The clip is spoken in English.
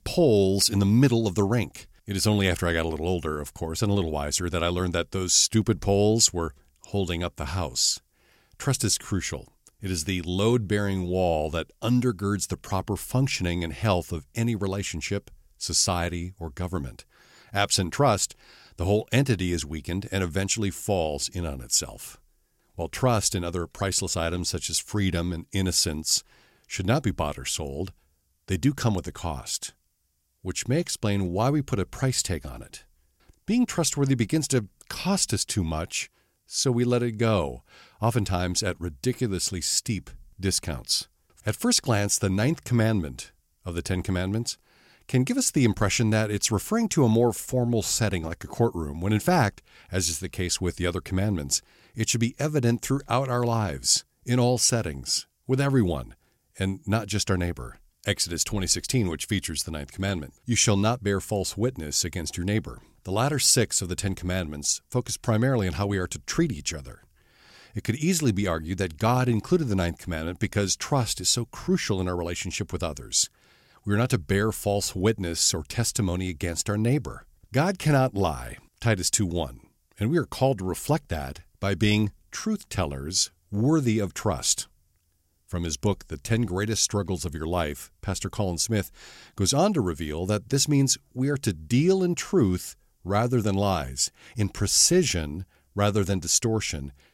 poles in the middle of the rink. It is only after I got a little older, of course, and a little wiser, that I learned that those stupid poles were holding up the house. Trust is crucial. It is the load bearing wall that undergirds the proper functioning and health of any relationship, society, or government. Absent trust, the whole entity is weakened and eventually falls in on itself. While trust and other priceless items such as freedom and innocence should not be bought or sold, they do come with a cost, which may explain why we put a price tag on it. Being trustworthy begins to cost us too much. So we let it go, oftentimes at ridiculously steep discounts. At first glance, the ninth commandment of the Ten Commandments can give us the impression that it's referring to a more formal setting like a courtroom, when in fact, as is the case with the other commandments, it should be evident throughout our lives, in all settings, with everyone, and not just our neighbor. Exodus 20:16 which features the ninth commandment You shall not bear false witness against your neighbor. The latter six of the 10 commandments focus primarily on how we are to treat each other. It could easily be argued that God included the ninth commandment because trust is so crucial in our relationship with others. We are not to bear false witness or testimony against our neighbor. God cannot lie, Titus 2:1, and we are called to reflect that by being truth tellers worthy of trust. From his book, The 10 Greatest Struggles of Your Life, Pastor Colin Smith goes on to reveal that this means we are to deal in truth rather than lies, in precision rather than distortion,